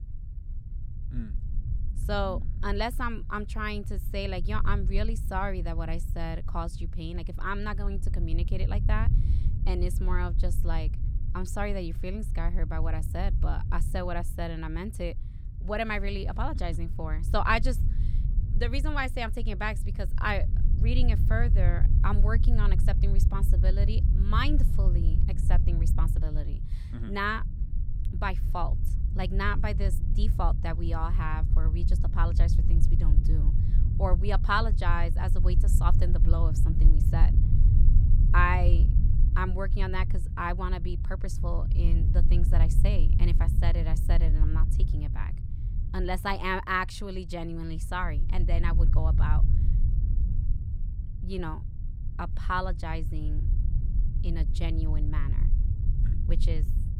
Mm-hmm. So, unless I'm I'm trying to say, like, yo, know, I'm really sorry that what I said caused you pain, like, if I'm not going to communicate it like that, and it's more of just like, I'm sorry that you're feeling sky hurt by what I said, but I said what I said and I meant it, what am I really apologizing mm-hmm. for? So, I just, the reason why I say I'm taking it back is because I, reading it further, I'm working on accepting responsibility, mindfully accepting responsibility, mm-hmm. not by fault, like not by this default that we all have where we just apologize for things we don't do or we apologize as a way to soften the blow of something we said. I I'm working on that cuz I want to be purposeful in the things that I say. And if I said it, I said it and I'm not taking it back unless I am actually genuinely sorry and then I would go about you know, apologizing in a genuine manner, mm. which is